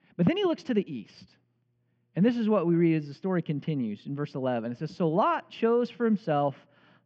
But then he looks to the east. And this is what we read as the story continues in verse eleven. It says, So Lot chose for himself